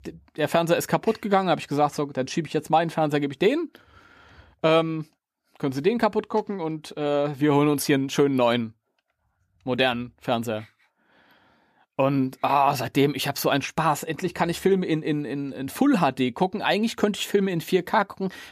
der Fernseher ist kaputt gegangen. Habe ich gesagt so dann schiebe ich jetzt meinen Fernseher gebe ich den ähm, können Sie den kaputt gucken und äh, wir holen uns hier einen schönen neuen Modernen Fernseher. Und oh, seitdem, ich habe so einen Spaß. Endlich kann ich Filme in, in, in Full HD gucken. Eigentlich könnte ich Filme in 4K gucken,